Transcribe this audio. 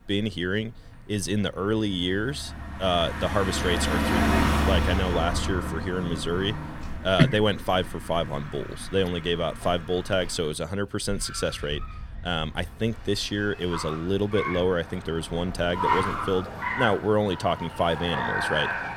been hearing. Is in the early years, uh, the harvest rates are through the roof. Like I know last year for here in Missouri, uh, they went five for five on bulls. They only gave out five bull tags, so it was a hundred percent success rate. Um, I think this year it was a little bit lower. I think there was one tag that wasn't filled. Now we're only talking five animals, right?